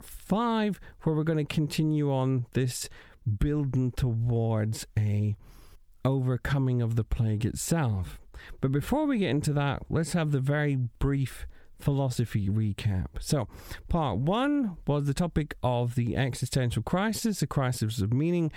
five where we're going to continue on this building towards a overcoming of the plague itself but before we get into that let's have the very brief Philosophy recap. So, part one was the topic of the existential crisis, the crisis of meaning,